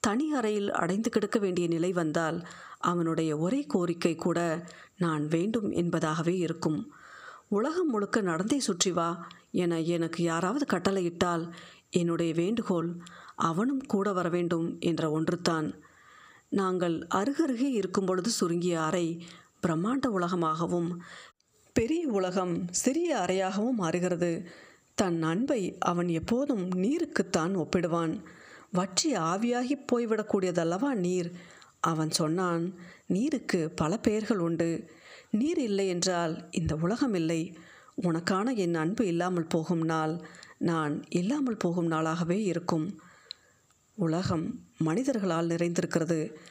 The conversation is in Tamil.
தனி அறையில் அடைந்து கிடக்க வேண்டிய நிலை வந்தால் அவனுடைய ஒரே கோரிக்கை கூட நான் வேண்டும் என்பதாகவே இருக்கும் உலகம் முழுக்க நடந்தே சுற்றி வா என எனக்கு யாராவது கட்டளையிட்டால் என்னுடைய வேண்டுகோள் அவனும் கூட வர வேண்டும் என்ற ஒன்றுதான் நாங்கள் அருகருகே இருக்கும் பொழுது சுருங்கிய அறை பிரம்மாண்ட உலகமாகவும் பெரிய உலகம் சிறிய அறையாகவும் மாறுகிறது தன் அன்பை அவன் எப்போதும் நீருக்குத்தான் ஒப்பிடுவான் வற்றி ஆவியாகி போய்விடக்கூடியதல்லவா நீர் அவன் சொன்னான் நீருக்கு பல பெயர்கள் உண்டு நீர் இல்லை என்றால் இந்த உலகம் இல்லை உனக்கான என் அன்பு இல்லாமல் போகும் நாள் நான் இல்லாமல் போகும் நாளாகவே இருக்கும் உலகம் மனிதர்களால் நிறைந்திருக்கிறது